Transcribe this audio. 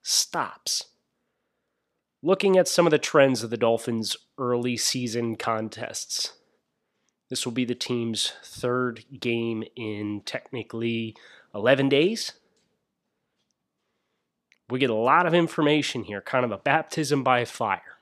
stops looking at some of the trends of the dolphins early season contests this will be the team's third game in technically 11 days. We get a lot of information here, kind of a baptism by fire.